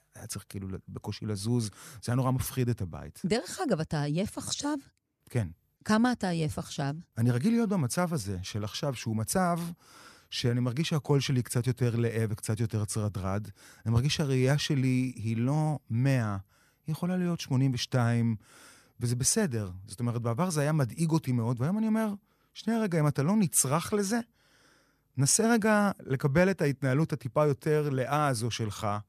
היה צריך כאילו בקושי לזוז. זה היה נורא מפחיד את הבית. דרך אגב, אתה עייף עכשיו? כן. כמה אתה עייף עכשיו? אני רגיל להיות במצב הזה של עכשיו, שהוא מצב... שאני מרגיש שהקול שלי קצת יותר לאה וקצת יותר עצרדרד. אני מרגיש שהראייה שלי היא לא מאה, היא יכולה להיות שמונים ושתיים, וזה בסדר. זאת אומרת, בעבר זה היה מדאיג אותי מאוד, והיום אני אומר, שנייה רגע, אם אתה לא נצרך לזה, נסה רגע לקבל את ההתנהלות הטיפה יותר לאה הזו שלך.